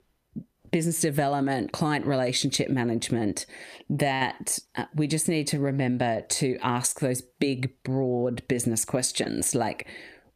business development, client relationship management that we just need to remember to ask those big broad business questions like